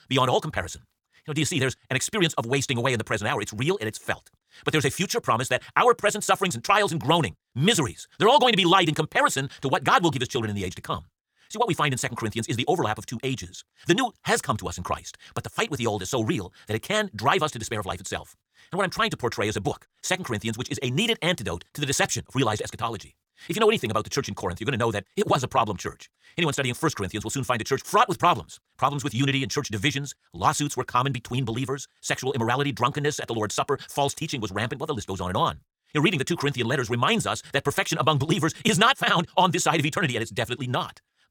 beyond all comparison. You know, do you see there's an experience of wasting away in the present hour? It's real and it's felt. But there's a future promise that our present sufferings and trials and groaning, miseries, they're all going to be light in comparison to what God will give his children in the age to come. See, what we find in 2 Corinthians is the overlap of two ages. The new has come to us in Christ but the fight with the old is so real that it can drive us to despair of life itself and what i'm trying to portray is a book second corinthians which is a needed antidote to the deception of realized eschatology if you know anything about the church in corinth you're going to know that it was a problem church anyone studying first corinthians will soon find a church fraught with problems problems with unity and church divisions lawsuits were common between believers sexual immorality drunkenness at the lord's supper false teaching was rampant well the list goes on and on. your know, reading the two corinthian letters reminds us that perfection among believers is not found on this side of eternity and it's definitely not